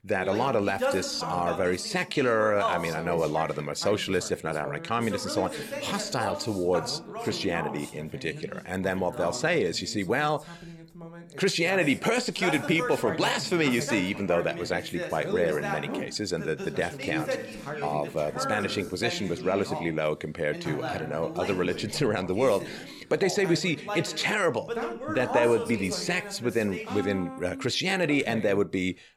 that a lot of leftists are very secular. I mean, I know a lot of them are socialists, if not outright communists and so on, hostile towards Christianity in particular. And then what they'll say is, you see, well, Christianity persecuted people for blasphemy, you see, even though that was actually quite rare in many cases. And the, the death count of uh, the Spanish Inquisition was relatively low compared to, I don't know, other religions around the world. But they say we see it's terrible that there would be these sects within within uh, Christianity and there would be